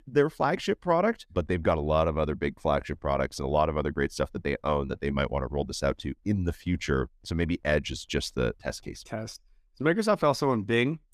their flagship product, but they've got a lot of other big flagship products and a lot of other great stuff that they own that they might want to roll this out to in the future. So maybe Edge is just the test case. Test. Is Microsoft also on Bing.